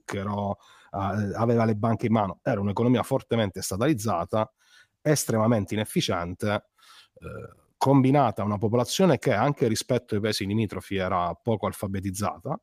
uh, aveva le banche in mano, era un'economia fortemente statalizzata, estremamente inefficiente, eh, combinata a una popolazione che anche rispetto ai paesi limitrofi era poco alfabetizzata,